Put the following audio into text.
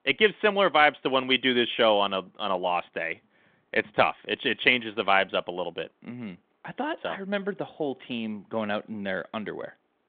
It gives similar vibes to when we do this show on a on a loss day. It's tough. It, it changes the vibes up a little bit. Mm-hmm. I thought so. I remembered the whole team going out in their underwear.